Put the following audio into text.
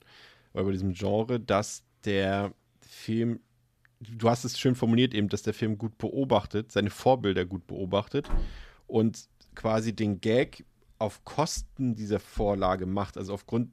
bei diesem Genre, dass der Film, du hast es schön formuliert eben, dass der Film gut beobachtet, seine Vorbilder gut beobachtet und quasi den Gag auf Kosten dieser Vorlage macht, also aufgrund